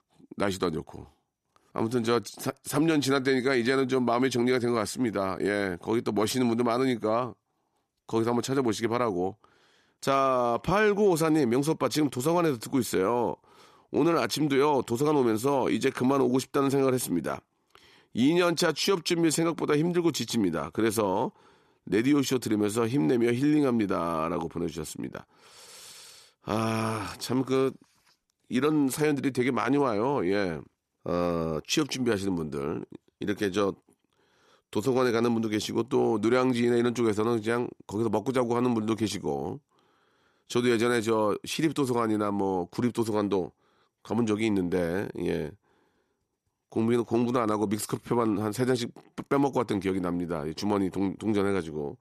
날씨도 안 좋고 아무튼 저 3년 지났다니까 이제는 좀 마음의 정리가 된것 같습니다 예 거기 또 멋있는 분들 많으니까 거기서 한번 찾아보시기 바라고 자 8954님 명수오빠 지금 도서관에서 듣고 있어요 오늘 아침도요 도서관 오면서 이제 그만 오고 싶다는 생각을 했습니다 2년차 취업 준비 생각보다 힘들고 지칩니다 그래서 내디오쇼 들으면서 힘내며 힐링합니다라고 보내주셨습니다. 아참그 이런 사연들이 되게 많이 와요. 예 어, 취업 준비하시는 분들 이렇게 저 도서관에 가는 분도 계시고 또 노량진이나 이런 쪽에서는 그냥 거기서 먹고 자고 하는 분도 계시고 저도 예전에 저 시립 도서관이나 뭐 구립 도서관도 가본 적이 있는데. 예. 공부는 공부도 안 하고 믹스커피만 한세 장씩 빼먹고 왔던 기억이 납니다. 주머니 동, 동전 해가지고